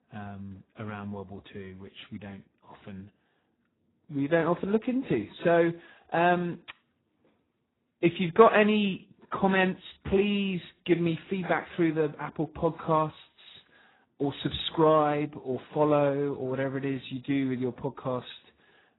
around World War Two, which we don't often we don't often look into. So, um, if you've got any comments please give me feedback through the Apple podcasts or subscribe or follow or whatever it is you do with your podcast